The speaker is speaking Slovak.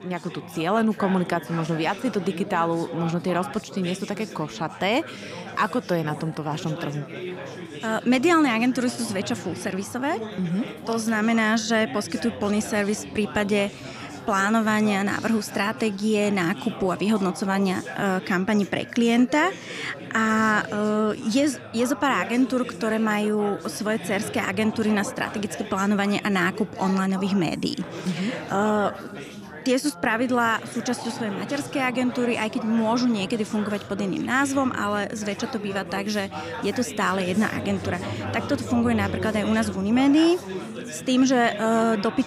nejakú tú cielenú komunikáciu, možno viac to digitálu, možno tie rozpočty nie sú také košaté. Ako to je na tomto vašom trhu? Uh, mediálne agentúry sú zväčša full-servisové. Uh-huh. To znamená, že poskytujú plný servis v prípade plánovania návrhu stratégie, nákupu a vyhodnocovania uh, kampani pre klienta. A uh, je, je zo pár agentúr, ktoré majú svoje cerské agentúry na strategické plánovanie a nákup online médií. To uh-huh. uh, Tie sú spravidla súčasťou svojej materskej agentúry, aj keď môžu niekedy fungovať pod iným názvom, ale zväčša to býva tak, že je to stále jedna agentúra. Takto to funguje napríklad aj u nás v Unimedii, s tým, že